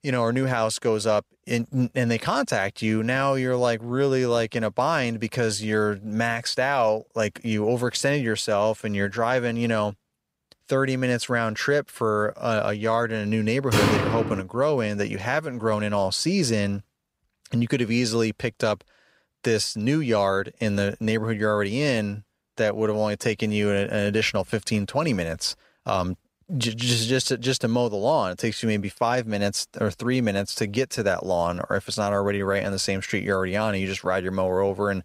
you know or new house goes up and they contact you now you're like really like in a bind because you're maxed out like you overextended yourself and you're driving you know 30 minutes round trip for a, a yard in a new neighborhood that you're hoping to grow in that you haven't grown in all season and you could have easily picked up this new yard in the neighborhood you're already in that would have only taken you an additional 15 20 minutes um, j- just just to just to mow the lawn it takes you maybe 5 minutes or 3 minutes to get to that lawn or if it's not already right on the same street you're already on and you just ride your mower over and